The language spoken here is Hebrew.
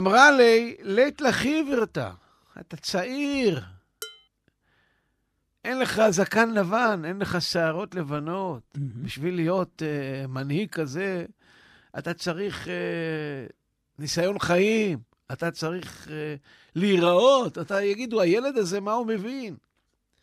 לי, לית לחיוורתא, אתה צעיר. אין לך זקן לבן, אין לך שערות לבנות. בשביל להיות אה, מנהיג כזה, אתה צריך אה, ניסיון חיים, אתה צריך אה, להיראות, אתה יגידו, הילד הזה, מה הוא מבין?